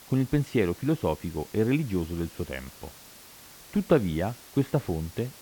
con il pensiero filosofico e religioso del suo tempo. Tuttavia, questa fonte